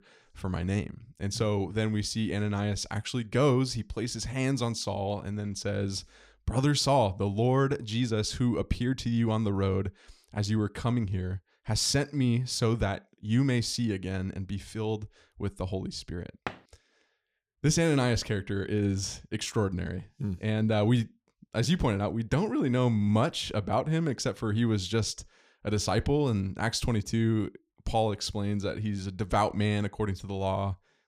for my name. And so then we see Ananias actually goes, he places hands on Saul and then says, Brother Saul, the Lord Jesus, who appeared to you on the road as you were coming here, has sent me so that you may see again and be filled with the Holy Spirit. This Ananias character is extraordinary. Mm. And uh, we as you pointed out we don't really know much about him except for he was just a disciple and acts 22 paul explains that he's a devout man according to the law